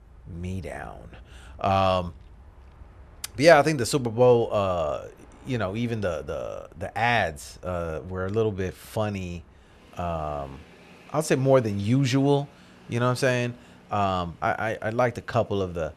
me down um, but yeah i think the super bowl uh, you know even the the the ads uh, were a little bit funny um, i'll say more than usual you know what i'm saying um, I, I, I liked a couple of the,